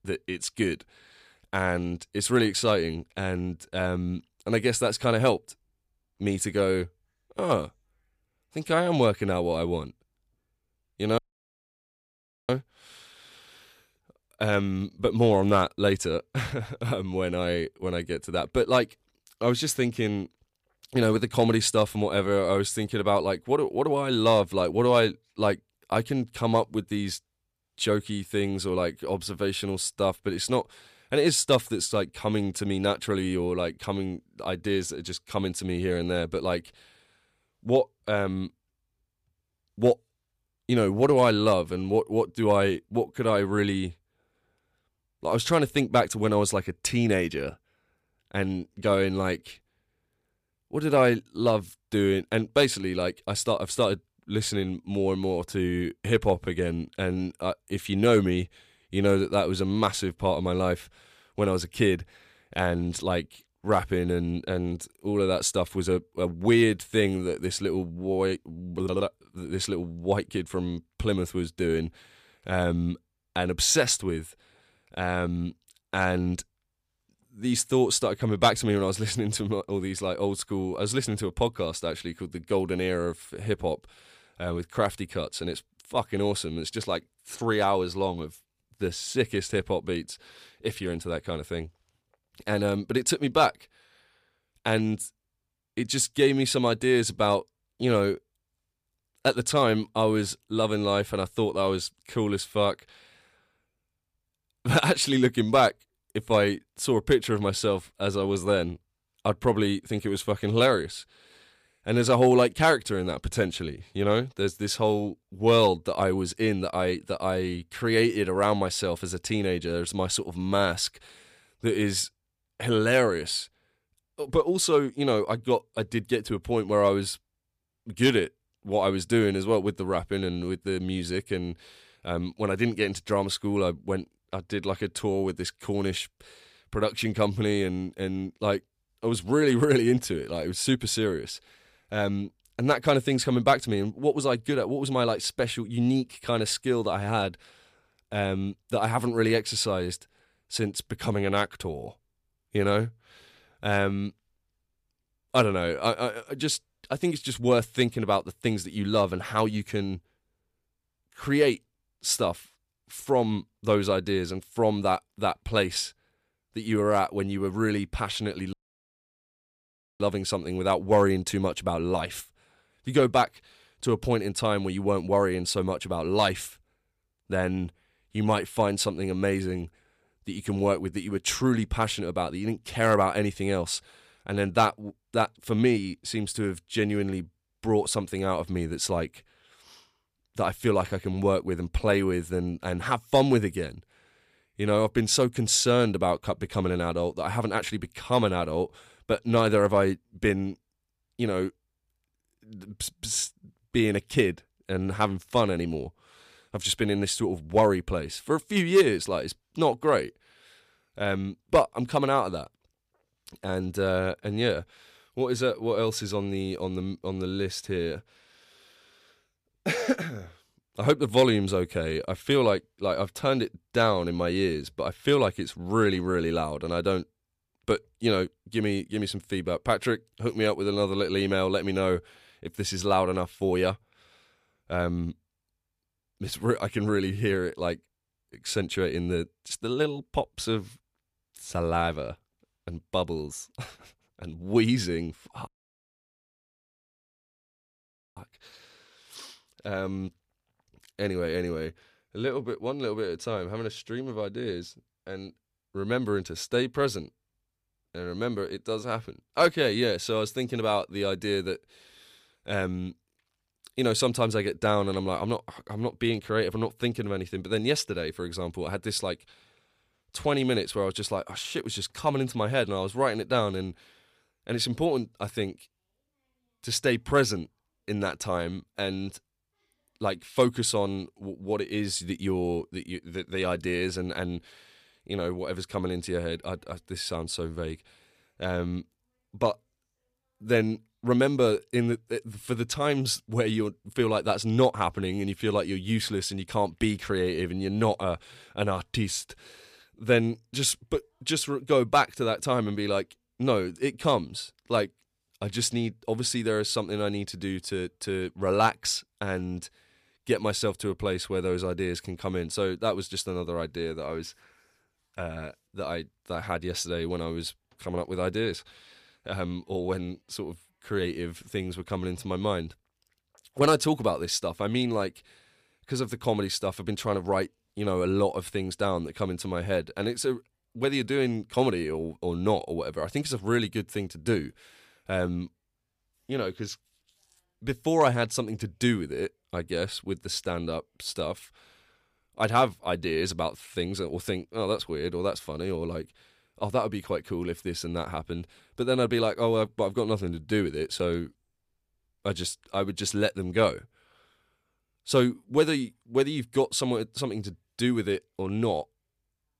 that it's good and it's really exciting and um and I guess that's kind of helped me to go, Oh, I think I am working out what I want' you know um but more on that later um, when i when i get to that but like i was just thinking you know with the comedy stuff and whatever i was thinking about like what do, what do i love like what do i like i can come up with these jokey things or like observational stuff but it's not and it is stuff that's like coming to me naturally or like coming ideas that are just coming to me here and there but like what um what you know what do I love and what what do I what could I really? Like, I was trying to think back to when I was like a teenager, and going like, what did I love doing? And basically, like I start I've started listening more and more to hip hop again. And uh, if you know me, you know that that was a massive part of my life when I was a kid, and like. Rapping and, and all of that stuff was a, a weird thing that this little white blah, blah, blah, this little white kid from Plymouth was doing um, and obsessed with um, and these thoughts started coming back to me when I was listening to my, all these like old school I was listening to a podcast actually called the Golden Era of Hip Hop uh, with Crafty Cuts and it's fucking awesome it's just like three hours long of the sickest hip hop beats if you're into that kind of thing. And um but it took me back and it just gave me some ideas about, you know, at the time I was loving life and I thought that I was cool as fuck. But actually looking back, if I saw a picture of myself as I was then, I'd probably think it was fucking hilarious. And there's a whole like character in that potentially, you know? There's this whole world that I was in, that I that I created around myself as a teenager. There's my sort of mask that is Hilarious. But also, you know, I got, I did get to a point where I was good at what I was doing as well with the rapping and with the music. And um, when I didn't get into drama school, I went, I did like a tour with this Cornish production company and, and like I was really, really into it. Like it was super serious. Um, and that kind of thing's coming back to me. And what was I good at? What was my like special, unique kind of skill that I had um, that I haven't really exercised since becoming an actor? you know um, i don't know I, I, I just i think it's just worth thinking about the things that you love and how you can create stuff from those ideas and from that, that place that you were at when you were really passionately loving something without worrying too much about life if you go back to a point in time where you weren't worrying so much about life then you might find something amazing That you can work with, that you were truly passionate about, that you didn't care about anything else, and then that that for me seems to have genuinely brought something out of me. That's like that I feel like I can work with and play with and and have fun with again. You know, I've been so concerned about becoming an adult that I haven't actually become an adult. But neither have I been, you know, being a kid and having fun anymore. I've just been in this sort of worry place for a few years, like. not great um but I'm coming out of that and uh and yeah what is it what else is on the on the on the list here I hope the volume's okay I feel like like I've turned it down in my ears but I feel like it's really really loud and I don't but you know give me give me some feedback Patrick hook me up with another little email let me know if this is loud enough for you um re- I can really hear it like accentuating the just the little pops of saliva and bubbles and wheezing. Fuck. Um anyway, anyway. A little bit one little bit at a time, having a stream of ideas and remembering to stay present. And remember it does happen. Okay, yeah. So I was thinking about the idea that um you know, sometimes I get down and I'm like, I'm not I'm not being creative, I'm not thinking of anything. But then yesterday, for example, I had this like 20 minutes where I was just like oh shit was just coming into my head and I was writing it down and and it's important I think to stay present in that time and like focus on w- what it is that you're that you that the ideas and and you know whatever's coming into your head I, I, this sounds so vague um but then remember in the for the times where you feel like that's not happening and you feel like you're useless and you can't be creative and you're not a an artiste then just but just re- go back to that time and be like, "No, it comes like I just need obviously there is something I need to do to to relax and get myself to a place where those ideas can come in so that was just another idea that I was uh, that i that I had yesterday when I was coming up with ideas um or when sort of creative things were coming into my mind. when I talk about this stuff, I mean like because of the comedy stuff I've been trying to write. You know a lot of things down that come into my head and it's a whether you're doing comedy or, or not or whatever I think it's a really good thing to do um you know because before I had something to do with it I guess with the stand-up stuff I'd have ideas about things that will think oh that's weird or that's funny or like oh that would be quite cool if this and that happened but then I'd be like oh I've got nothing to do with it so I just I would just let them go so whether whether you've got someone something to do with it or not.